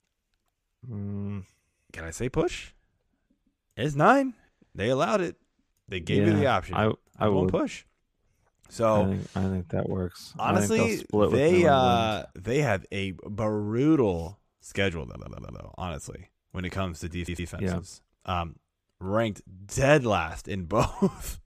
Mm. Can I say push? It's nine. They allowed it. They gave yeah, you the option. I, I won't push. So I think, I think that works. Honestly, split they with uh, they have a brutal schedule, though. Honestly, when it comes to defenses, yeah. um, ranked dead last in both